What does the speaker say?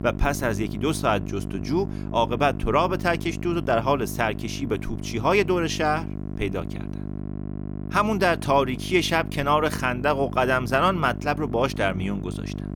و پس از یکی دو ساعت جستجو عاقبت تو را به ترکش و در حال سرکشی به های دور شهر پیدا کردند. همون در تاریکی شب کنار خندق و قدم زنان مطلب رو باش در میون گذاشتن